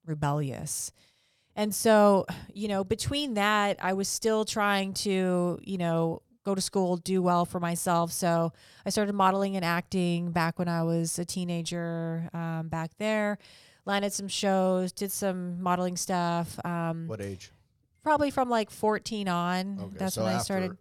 rebellious, and so you know, between that, I was still trying to you know go to school, do well for myself. So I started modeling and acting back when I was a teenager. Um, back there, landed some shows, did some modeling stuff. Um, what age? probably from like 14 on okay. that's so when i after, started